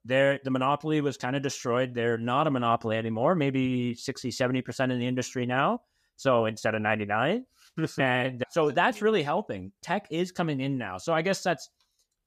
There, the monopoly was kind of destroyed. They're not a monopoly anymore. maybe 60, 70 percent in the industry now. So instead of ninety nine, and so that's really helping. Tech is coming in now, so I guess that's